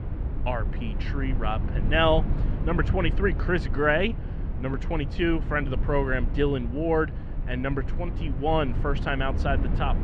RP Tree, Rob Pinnell. Number 23, Chris Gray. Number 22, Friend of the Program, Dylan Ward. And number 21, First Time Outside the Top